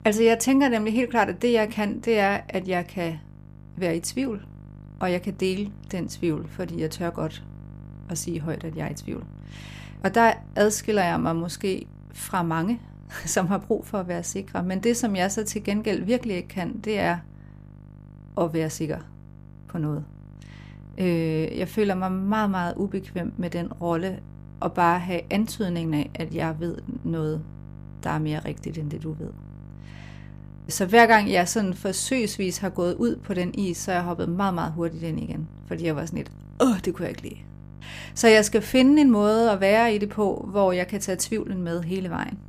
altså jeg tænker nemlig helt klart at det jeg kan det er at jeg kan være i tvivl og jeg kan dele den tvivl fordi jeg tør godt at sige højt at jeg er i tvivl og der adskiller jeg mig måske fra mange som har brug for at være sikre men det som jeg så til gengæld virkelig ikke kan det er at være sikker på noget jeg føler mig meget, meget ubekvem med den rolle, og bare have antydningen af, at jeg ved noget, der er mere rigtigt, end det du ved. Så hver gang jeg sådan forsøgsvis har gået ud på den is, så er jeg hoppet meget, meget hurtigt ind igen. Fordi jeg var sådan lidt, åh det kunne jeg ikke lide. Så jeg skal finde en måde at være i det på, hvor jeg kan tage tvivlen med hele vejen.